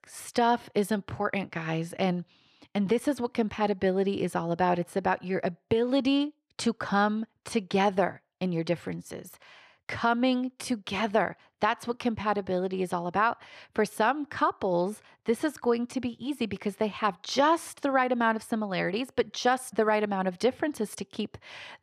stuff is important guys and and this is what compatibility is all about it's about your ability to come together in your differences Coming together. That's what compatibility is all about. For some couples, this is going to be easy because they have just the right amount of similarities, but just the right amount of differences to keep